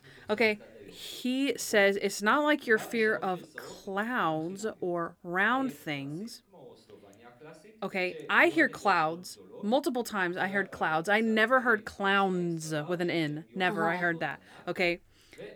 okay he says it's not like your fear of clouds or round things okay i hear clouds multiple times i heard clouds i never heard clowns with an n never oh. i heard that okay